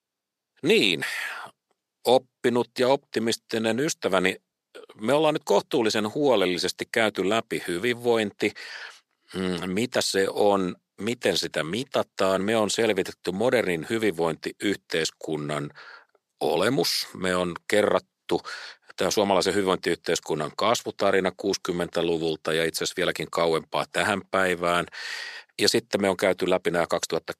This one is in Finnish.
Niin, oppinut ja optimistinen ystäväni. Me ollaan nyt kohtuullisen huolellisesti käyty läpi hyvinvointi. Mitä se on, miten sitä mitataan? Me on selvitetty modernin hyvinvointiyhteiskunnan olemus. Me on kerrattu tämä on suomalaisen hyvinvointiyhteiskunnan kasvutarina 60-luvulta ja itse asiassa vieläkin kauempaa tähän päivään. Ja sitten me on käyty läpi